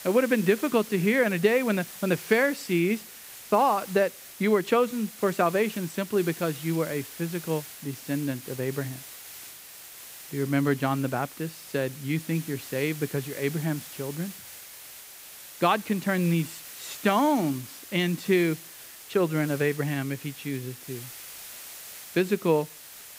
It would have been difficult to hear in a day when the, when the Pharisees thought that you were chosen for salvation simply because you were a physical descendant of Abraham. Do you remember John the Baptist said, You think you're saved because you're Abraham's children? God can turn these stones into children of Abraham if he chooses to. Physical